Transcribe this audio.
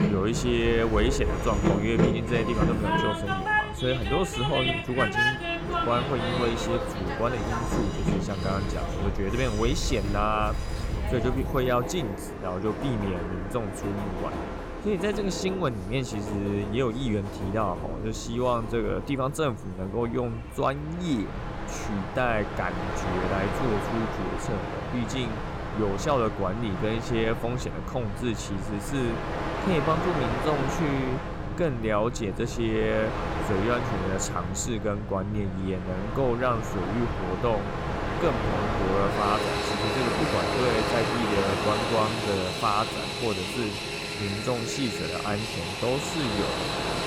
有一些危险的状况，因为毕竟这些地方就没有救生员嘛，所以很多时候，主管军官会因为一些主观的因素，就是像刚刚讲的，就觉得这边很危险呐、啊，所以就会要禁止，然后就避免民众出意外。所以在这个新闻里面，其实也有议员提到，吼，就希望这个地方政府能够用专业取代感觉来做出决策，吼，毕竟有效的管理跟一些风险的控制其实是。可以帮助民众去更了解这些水域安全的尝试跟观念，也能够让水域活动更蓬勃的发展。其实，这个不管对在地的观光的发展，或者是民众戏水的安全，都是有